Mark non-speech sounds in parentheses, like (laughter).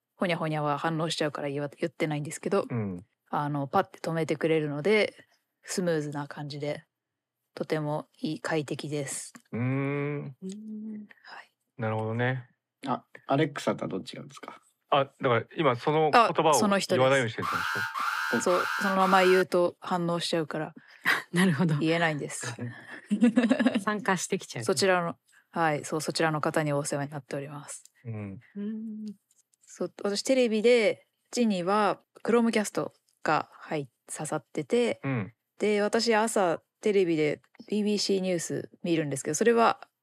ホニャホニャは反応しちゃうから言ってないんですけど、うん、あのパッて止めてくれるのでスムーズな感じでとてもいい快適です。うんはい、なるほどね。あアレックサとはどっちなんですかあ、だから今その言葉を言わないようにしてたんでしょそで。そう、その名前言うと反応しちゃうから、なるほど、言えないんです。(laughs) (ほ) (laughs) 参加してきちゃう、ね。そちらの、はい、そうそちらの方にお世話になっております。うん。そうん。私テレビで家にはクロームキャストが入、はい、刺さってて、うん、で私朝テレビで BBC ニュース見るんですけど、それは